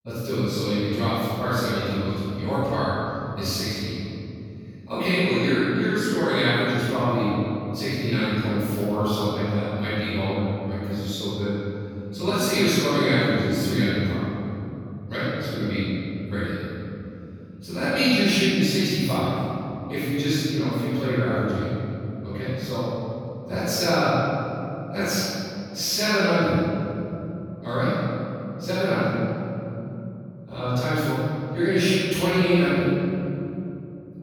let's do it so we drop par 72 goes to your par is 68 okay well your your scoring average is probably Sixty-nine point four or something like that. Might be lower, right? Because he's so good. So let's say your scoring average is three under par, right? It's going to be right in there. So that means you're shooting sixty-five if you just, you know, if you play your average game, okay. So that's uh, that's seven under. All right, seven under uh, times four. You're going to shoot twenty-eight under.